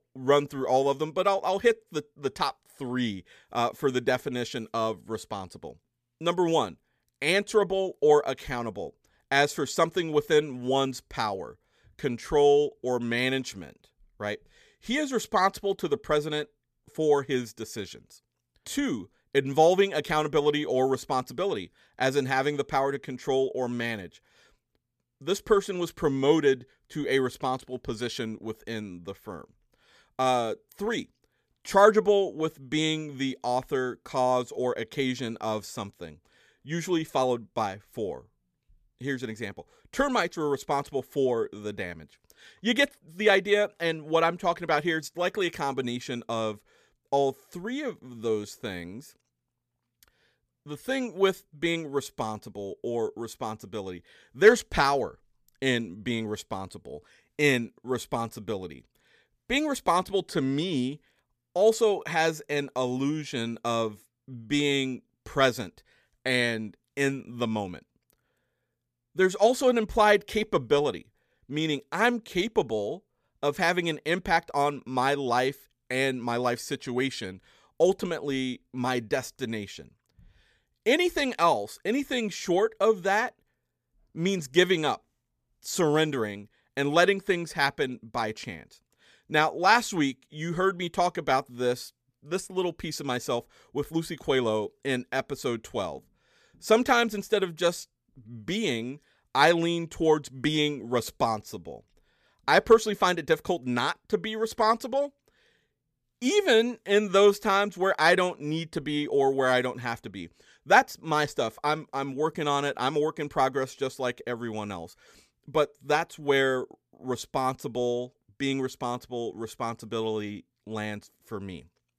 run through all of them, but I'll, I'll hit the, the top three uh, for the definition of responsible. Number one answerable or accountable. As for something within one's power, control, or management, right? He is responsible to the president for his decisions. Two, involving accountability or responsibility, as in having the power to control or manage. This person was promoted to a responsible position within the firm. Uh, three, chargeable with being the author, cause, or occasion of something, usually followed by four. Here's an example. Termites were responsible for the damage. You get the idea. And what I'm talking about here is likely a combination of all three of those things. The thing with being responsible or responsibility, there's power in being responsible, in responsibility. Being responsible to me also has an illusion of being present and in the moment. There's also an implied capability, meaning I'm capable of having an impact on my life and my life situation, ultimately my destination. Anything else, anything short of that, means giving up, surrendering, and letting things happen by chance. Now, last week you heard me talk about this this little piece of myself with Lucy Cuelo in episode 12. Sometimes instead of just being. I lean towards being responsible. I personally find it difficult not to be responsible, even in those times where I don't need to be or where I don't have to be. That's my stuff. I'm, I'm working on it. I'm a work in progress just like everyone else. But that's where responsible, being responsible, responsibility lands for me.